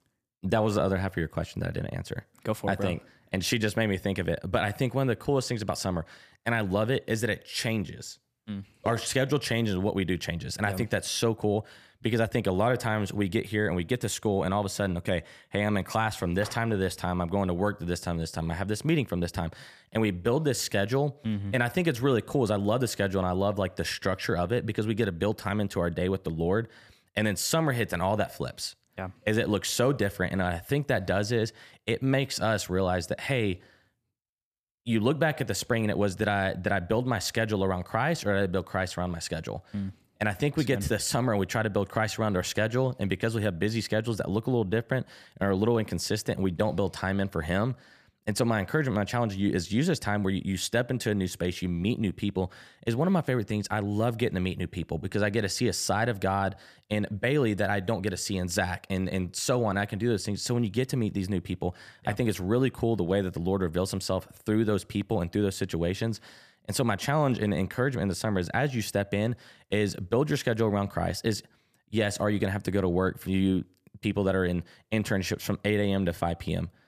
That was the other half of your question that I didn't answer. Go for it. I bro. Think. And she just made me think of it. But I think one of the coolest things about summer, and I love it, is that it changes. Mm-hmm. Our schedule changes. What we do changes. And yeah. I think that's so cool because I think a lot of times we get here and we get to school and all of a sudden, okay, hey, I'm in class from this time to this time. I'm going to work to this time, to this time, I have this meeting from this time. And we build this schedule. Mm-hmm. And I think it's really cool is I love the schedule and I love like the structure of it because we get to build time into our day with the Lord. And then summer hits and all that flips. Yeah. Is it looks so different. And I think that does is it makes us realize that, hey, you look back at the spring and it was, that I did I build my schedule around Christ or did I build Christ around my schedule? Mm. And I think That's we good. get to the summer and we try to build Christ around our schedule. And because we have busy schedules that look a little different and are a little inconsistent we don't build time in for him. And so my encouragement, my challenge to you is use this time where you step into a new space, you meet new people, is one of my favorite things. I love getting to meet new people because I get to see a side of God in Bailey that I don't get to see in Zach and, and so on. I can do those things. So when you get to meet these new people, yeah. I think it's really cool the way that the Lord reveals himself through those people and through those situations. And so my challenge and encouragement in the summer is as you step in, is build your schedule around Christ. Is yes, are you gonna have to go to work for you people that are in internships from 8 a.m. to five p.m.